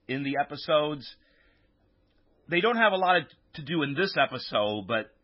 in the episodes. They don't have a lot of. To do in this episode, but